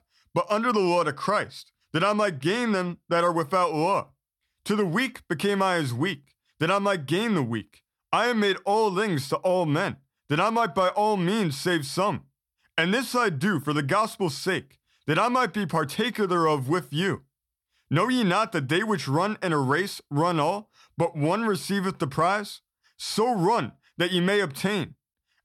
but under the law to Christ, that I might gain them that are without law. To the weak became I as weak, that I might gain the weak. I have made all things to all men, that I might by all means save some. And this I do for the gospel's sake, that I might be partaker thereof with you. Know ye not that they which run in a race run all, but one receiveth the prize? So run, that ye may obtain.